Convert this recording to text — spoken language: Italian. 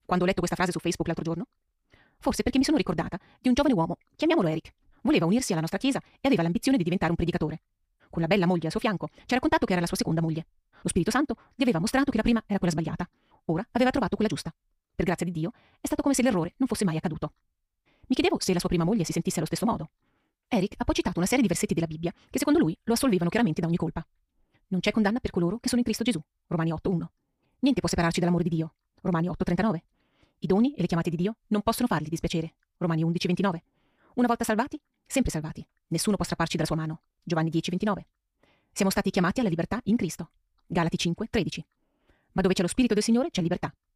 quando ho letto questa frase su facebook l'altro giorno forse perché mi sono ricordata di un giovane uomo chiamiamolo Eric voleva unirsi alla nostra chiesa e aveva l'ambizione di diventare un predicatore con la bella moglie al suo fianco ci ha raccontato che era la sua seconda moglie lo spirito santo gli aveva mostrato che la prima era quella sbagliata ora aveva trovato quella giusta per grazia di Dio è stato come se l'errore non fosse mai accaduto. Mi chiedevo se la sua prima moglie si sentisse allo stesso modo. Eric ha poi citato una serie di versetti della Bibbia che secondo lui lo assolvevano chiaramente da ogni colpa. Non c'è condanna per coloro che sono in Cristo Gesù. Romani 8.1. Niente può separarci dall'amore di Dio. Romani 8.39. I doni e le chiamate di Dio non possono fargli dispiacere. Romani 11, 29. Una volta salvati, sempre salvati. Nessuno può strapparci dalla sua mano. Giovanni 10, 29. Siamo stati chiamati alla libertà in Cristo. Galati 5, 13. Ma dove c'è lo Spirito del Signore, c'è libertà.